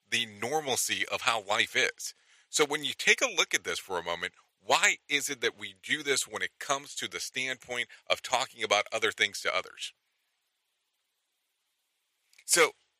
the normalcy of how life is. So, when you take a look at this for a moment, why is it that we do this when it comes to the standpoint of talking about other things to others? So,